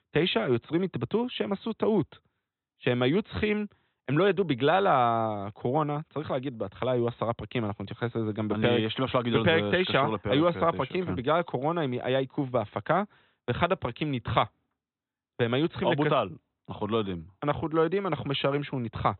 היוצרים התבטאו שהם עשו טעות, שהם היו צריכים... הם לא ידעו בגלל הקורונה, צריך להגיד, בהתחלה היו עשרה פרקים, אנחנו נתייחס לזה גם בפרק... יש לי אפשר להגיד זה שקשור לפרק 9, היו עשרה פרקים, ובגלל הקורונה היה עיכוב בהפקה, ואחד הפרקים נדחה. והם היו צריכים... הוא בוטל, אנחנו עוד לא יודעים. אנחנו עוד לא יודעים, אנחנו משערים שהוא נדחה.